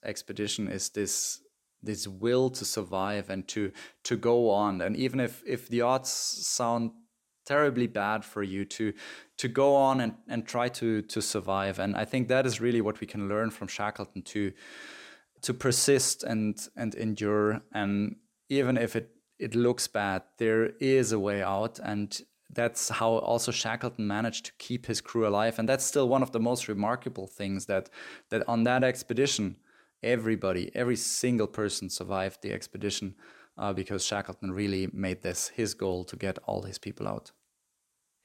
expedition is this this will to survive and to, to go on and even if, if the odds sound terribly bad for you to to go on and, and try to to survive. And I think that is really what we can learn from Shackleton to to persist and and endure. And even if it it looks bad, there is a way out. And that's how also Shackleton managed to keep his crew alive. And that's still one of the most remarkable things that that on that expedition, everybody, every single person survived the expedition uh, because Shackleton really made this his goal to get all his people out.